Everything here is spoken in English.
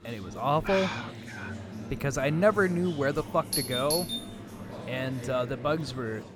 and it was awful oh, God. because i never knew where the fuck to go and uh, the bugs were